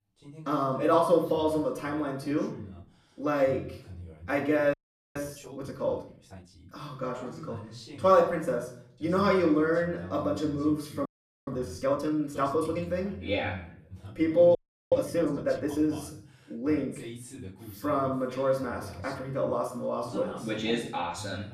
um it also falls on the timeline too like i guess what's it called oh gosh what is it called twilight princess you know how you learn a bunch of moves from this skeleton Stalfos-looking thing? Yeah. People assume that this is Link from Majora's Mask after he got lost in the Lost Woods, which is awesome.